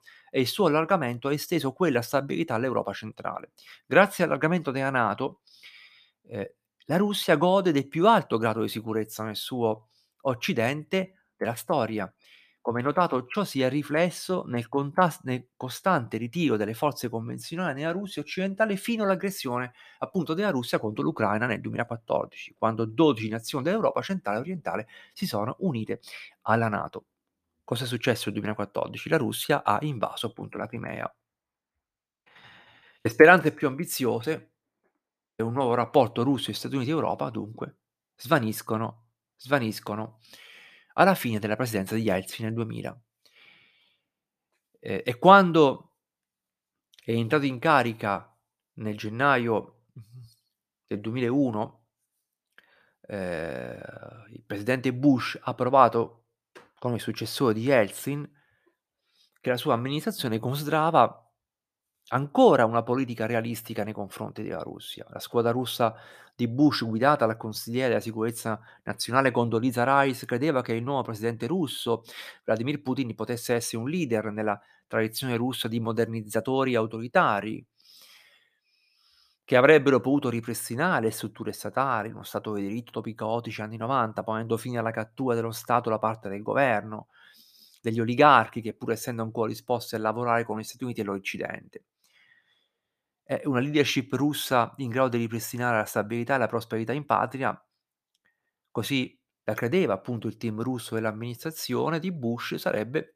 e il suo allargamento ha esteso quella stabilità all'Europa centrale. Grazie all'allargamento della Nato, eh, la Russia gode del più alto grado di sicurezza nel suo Occidente della storia. Come notato, ciò si è riflesso nel, nel costante ritiro delle forze convenzionali nella Russia occidentale fino all'aggressione appunto, della Russia contro l'Ucraina nel 2014, quando 12 nazioni dell'Europa centrale e orientale si sono unite alla Nato. Cosa è successo nel 2014? La Russia ha invaso appunto la Crimea. Le speranze più ambiziose per un nuovo rapporto Russia-Stati Uniti-Europa dunque svaniscono, svaniscono alla fine della presidenza di Yeltsin nel 2000. E, e quando è entrato in carica nel gennaio del 2001, eh, il presidente Bush ha provato come successore di Yeltsin che la sua amministrazione considerava Ancora una politica realistica nei confronti della Russia. La squadra russa di Bush guidata dalla consigliera della sicurezza nazionale Condoleezza Rice credeva che il nuovo presidente russo Vladimir Putin potesse essere un leader nella tradizione russa di modernizzatori autoritari che avrebbero potuto ripristinare le strutture statali, uno stato di diritto più anni 90 ponendo fine alla cattura dello Stato da parte del governo, degli oligarchi che pur essendo ancora disposti a lavorare con gli Stati Uniti e l'Occidente una leadership russa in grado di ripristinare la stabilità e la prosperità in patria così la credeva appunto il team russo e l'amministrazione di Bush sarebbe